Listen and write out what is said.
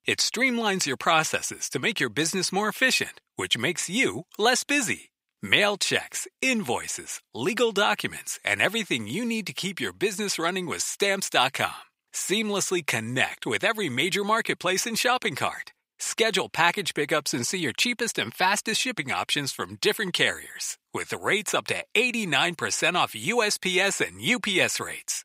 it streamlines your processes to make your business more efficient which makes you less busy Mail checks, invoices, legal documents, and everything you need to keep your business running with Stamps.com. Seamlessly connect with every major marketplace and shopping cart. Schedule package pickups and see your cheapest and fastest shipping options from different carriers. With rates up to 89% off USPS and UPS rates.